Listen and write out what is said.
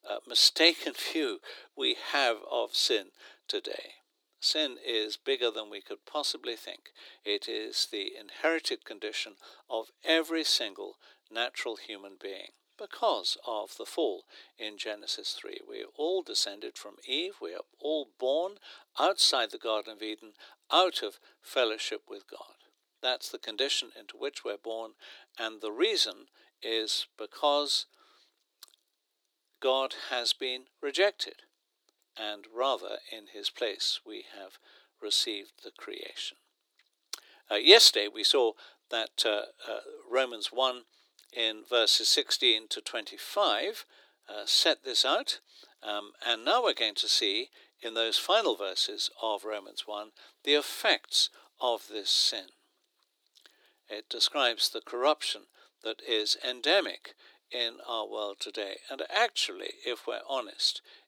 uh, mistaken view we have of sin today. Sin is bigger than we could possibly think. It is the inherited condition of every single natural human being because of the fall in Genesis 3. We are all descended from Eve. We are all born outside the Garden of Eden out of fellowship with God. That's the condition into which we're born. And the reason is because God has been rejected. And rather in his place we have received the creation. Uh, yesterday we saw that uh, uh, Romans 1 in verses 16 to 25 uh, set this out, um, and now we're going to see in those final verses of Romans 1 the effects of this sin. It describes the corruption that is endemic in our world today, and actually, if we're honest,